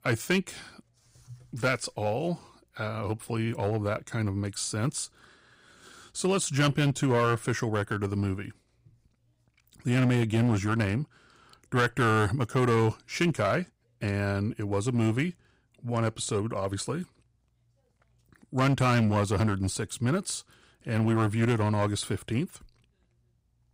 I think that's all. Uh, hopefully, all of that kind of makes sense. So, let's jump into our official record of the movie. The anime, again, was Your Name, Director Makoto Shinkai, and it was a movie, one episode, obviously. Runtime was 106 minutes and we reviewed it on August